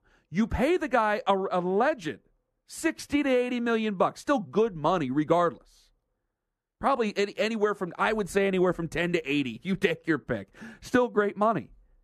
you pay the guy a a legend, sixty to eighty million bucks, still good money, regardless. Probably anywhere from I would say anywhere from ten to eighty. You take your pick, still great money.